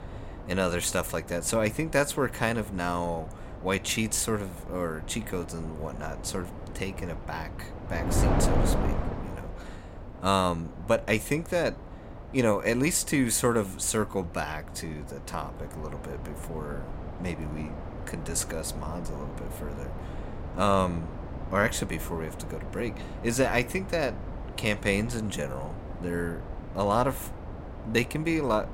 and other stuff like that. So I think that's where kind of now why cheats sort of, or cheat codes and whatnot, sort of taken a back, back seat, so to speak, you know? Um, but I think that. You know, at least to sort of circle back to the topic a little bit before maybe we could discuss mods a little bit further, um, or actually before we have to go to break, is that I think that campaigns in general—they're a lot of—they can be a